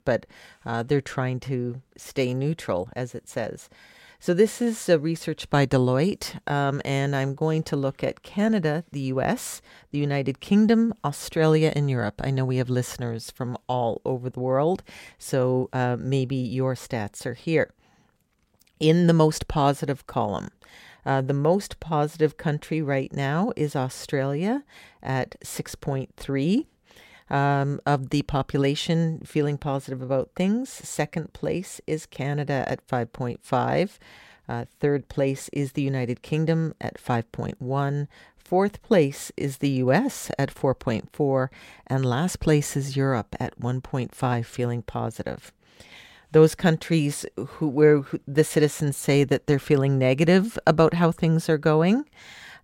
but uh, they're trying to stay neutral, as it says. So this is a research by Deloitte, um, and I'm going to look at Canada, the US, the United Kingdom, Australia, and Europe. I know we have listeners from all over the world. So uh, maybe your stats are here. In the most positive column. The most positive country right now is Australia at 6.3 of the population feeling positive about things. Second place is Canada at 5.5. Third place is the United Kingdom at 5.1. Fourth place is the US at 4.4. And last place is Europe at 1.5 feeling positive. Those countries who, where the citizens say that they're feeling negative about how things are going.